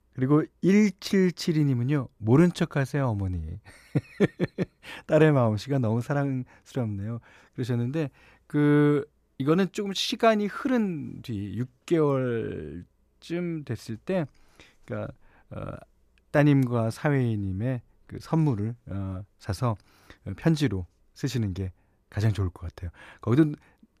그리고 1772님은요, 모른 척 하세요, 어머니. 딸의 마음씨가 너무 사랑스럽네요. 그러셨는데, 그, 이거는 조금 시간이 흐른 뒤, 6개월쯤 됐을 때, 그, 그러니까, 어, 따님과 사회님의 그 선물을 어, 사서 편지로 쓰시는 게 가장 좋을 것 같아요. 거기서는.